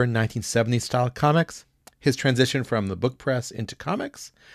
1970s style comics, his transition from the book press into comics,